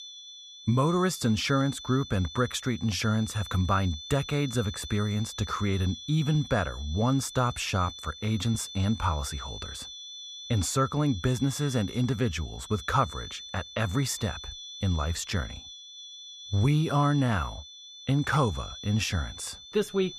Motorist Insurance Group and Brick Street Insurance have combined decades of experience to create an even better one-stop shop for agents and policyholders, encircling businesses and individuals with coverage at every step in life's journey. We are now in Insurance. This week,